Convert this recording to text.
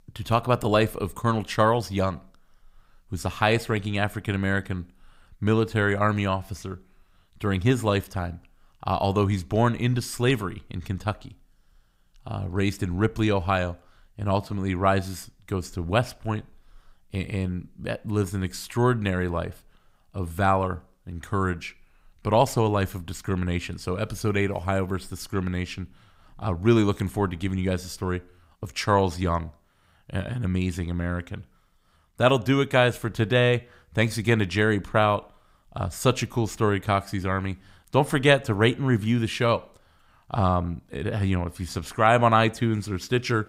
to talk about the life of colonel charles young, who is the highest-ranking african-american military army officer during his lifetime, uh, although he's born into slavery in kentucky, uh, raised in ripley, ohio, and ultimately rises, goes to west point, and, and lives an extraordinary life of valor and courage, but also a life of discrimination. so episode 8, ohio versus discrimination. Uh, really looking forward to giving you guys the story of charles young. An amazing American. That'll do it, guys, for today. Thanks again to Jerry Prout. Uh, such a cool story, Coxy's Army. Don't forget to rate and review the show. Um, it, you know, if you subscribe on iTunes or Stitcher,